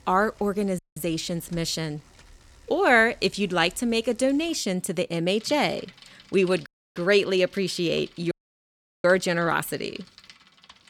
our organization's mission. Or if you'd like to make a donation to the MHA, we would greatly appreciate your generosity.